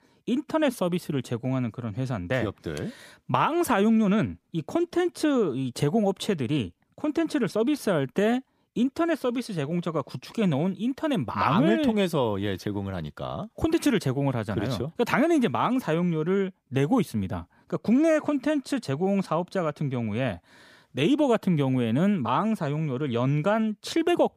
인터넷 서비스를 제공하는 그런 회사인데. 기업들. 망 사용료는 이 콘텐츠 제공업체들이 콘텐츠를 서비스할 때. 인터넷 서비스 제공자가 구축해 놓은 인터넷 망을, 망을 통해서 예, 제공을 하니까 콘텐츠를 제공을 하잖아요. 그렇죠. 그러니까 당연히 이제 망 사용료를 내고 있습니다. 그러니까 국내 콘텐츠 제공 사업자 같은 경우에 네이버 같은 경우에는 망 사용료를 연간 700억